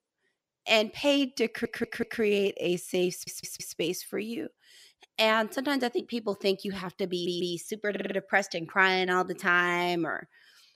and paid to create a safe space for you. And sometimes I think people think you have to be super depressed and crying all the time, or